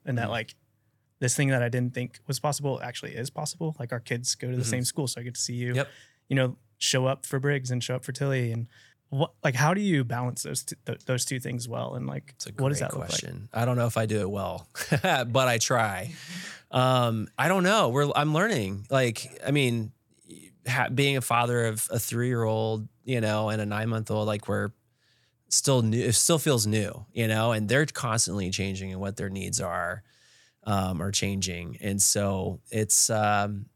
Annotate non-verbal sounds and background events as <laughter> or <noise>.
mm-hmm. that like. This thing that I didn't think was possible actually is possible. Like our kids go to the mm-hmm. same school, so I get to see you, yep. you know, show up for Briggs and show up for Tilly. And what, like, how do you balance those t- those two things well? And like, it's what does that question? Look like? I don't know if I do it well, <laughs> but I try. Mm-hmm. Um, I don't know. We're I'm learning. Like, I mean, ha- being a father of a three year old, you know, and a nine month old, like, we're still new. It still feels new, you know. And they're constantly changing and what their needs are. Um, are changing and so it's um,